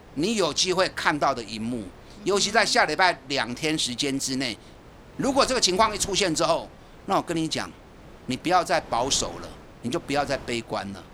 你有机会看到的一幕，尤其在下礼拜两天时间之内，如果这个情况一出现之后，那我跟你讲，你不要再保守了，你就不要再悲观